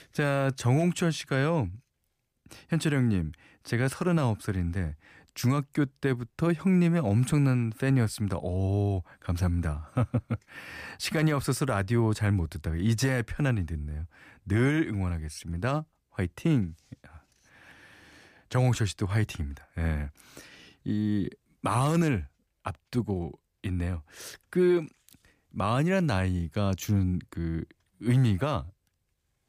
자 정홍철씨가요 현철영님 제가 서른아없 살인데. 중학교 때부터 형님의 엄청난 팬이었습니다. 오, 감사합니다. 시간이 없어서 라디오 잘못 듣다가 이제 편안히 듣네요. 늘 응원하겠습니다. 화이팅! 정홍철 씨도 화이팅입니다. 예. 이 마흔을 앞두고 있네요. 그 마흔이란 나이가 주는 그 의미가